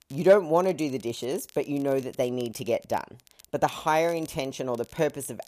You don't want to do the dishes, but you know that they need to get done. But the higher intention or the purpose of